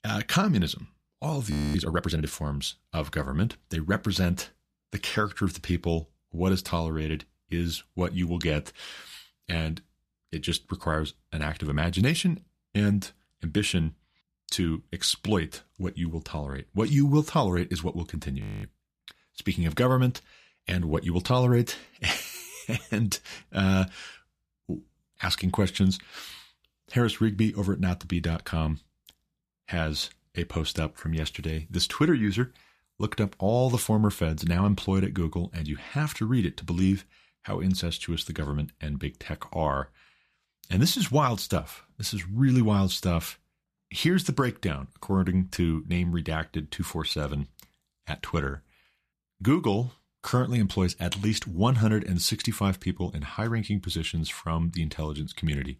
a communism—all of these are representative forms of government. They represent. The character of the people, what is tolerated is what you will get. And it just requires an act of imagination and ambition to exploit what you will tolerate. What you will tolerate is what will continue. Speaking of government and what you will tolerate and uh, asking questions, Harris Rigby over at com has a post up from yesterday. This Twitter user. Looked up all the former feds now employed at Google, and you have to read it to believe how incestuous the government and big tech are. And this is wild stuff. This is really wild stuff. Here's the breakdown according to Name Redacted 247 at Twitter Google currently employs at least 165 people in high ranking positions from the intelligence community.